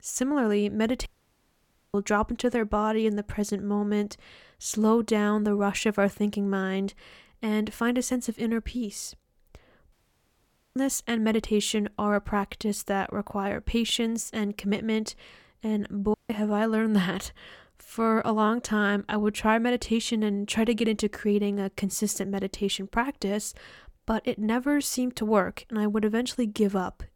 Similarly, meditation people drop into their body in the present moment. Slow down the rush of our thinking mind, and find a sense of inner peace. mindfulness and meditation are a practice that require patience and commitment, and boy, have I learned that. For a long time, I would try meditation and try to get into creating a consistent meditation practice, but it never seemed to work, and I would eventually give up,